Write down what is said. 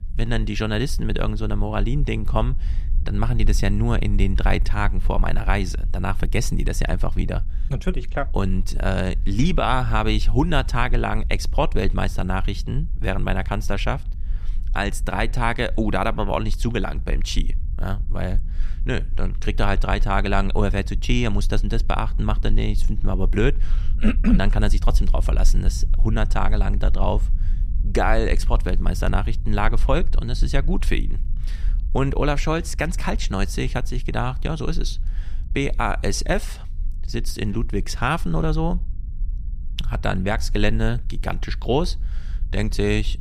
Wenn dann die Journalisten mit irgendeiner so Moralin-Ding kommen, dann machen die das ja nur in den drei Tagen vor meiner Reise. Danach vergessen die das ja einfach wieder. Natürlich, klar. Und äh, lieber habe ich 100 Tage lang Exportweltmeister-Nachrichten während meiner Kanzlerschaft, als drei Tage, oh, da hat er aber auch nicht zugelangt beim Chi, ja, weil, nö, dann kriegt er halt drei Tage lang, oh, er fährt zu Chi, er muss das und das beachten, macht er nichts, finden wir aber blöd, und dann kann er sich trotzdem drauf verlassen, dass 100 Tage lang darauf, geil, Exportweltmeister- Nachrichtenlage folgt, und das ist ja gut für ihn. Und Olaf Scholz, ganz kaltschneuzig, hat sich gedacht, ja, so ist es. BASF sitzt in Ludwigshafen oder so, hat da ein Werksgelände, gigantisch groß, denkt sich,